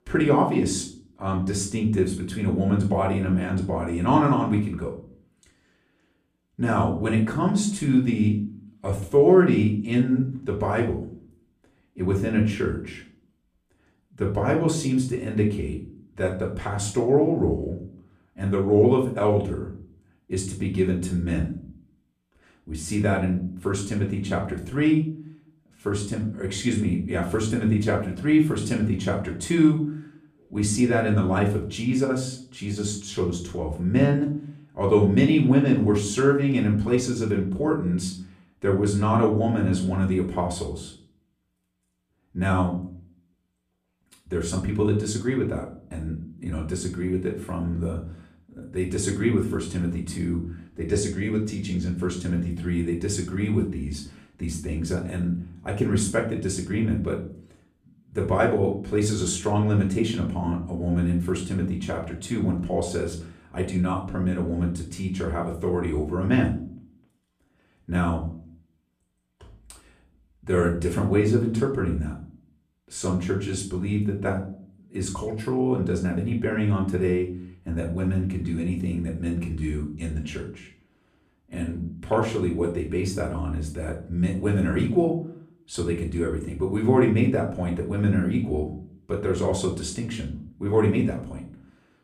pretty obvious um, distinctives between a woman's body and a man's body and on and on we can go. now when it comes to the authority in the bible within a church. The Bible seems to indicate that the pastoral role and the role of elder is to be given to men. We see that in 1 Timothy chapter 3, 1 Tim, excuse me, yeah, 1 Timothy chapter 3, 1 Timothy chapter 2. We see that in the life of Jesus. Jesus chose 12 men. Although many women were serving and in places of importance, there was not a woman as one of the apostles. Now, there are some people that disagree with that and you know disagree with it from the they disagree with 1 Timothy 2 they disagree with teachings in 1 Timothy 3 they disagree with these these things and i can respect the disagreement but the bible places a strong limitation upon a woman in 1 Timothy chapter 2 when paul says i do not permit a woman to teach or have authority over a man now there are different ways of interpreting that some churches believe that that is cultural and doesn't have any bearing on today, and that women can do anything that men can do in the church. And partially what they base that on is that men, women are equal, so they can do everything. But we've already made that point that women are equal, but there's also distinction. We've already made that point.